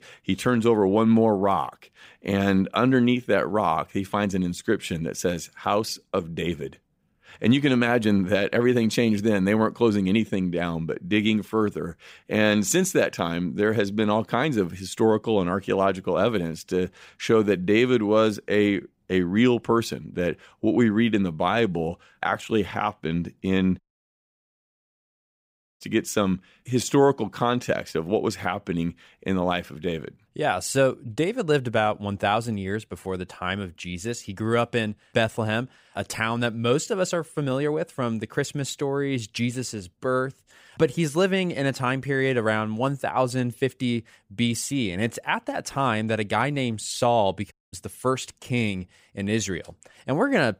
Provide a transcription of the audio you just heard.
he turns over one more rock and underneath that rock he finds an inscription that says house of david and you can imagine that everything changed then they weren't closing anything down but digging further and since that time there has been all kinds of historical and archaeological evidence to show that david was a a real person, that what we read in the Bible actually happened in to get some historical context of what was happening in the life of David. Yeah, so David lived about 1,000 years before the time of Jesus. He grew up in Bethlehem, a town that most of us are familiar with from the Christmas stories, Jesus' birth. But he's living in a time period around 1050 BC. And it's at that time that a guy named Saul becomes the first king in Israel. And we're going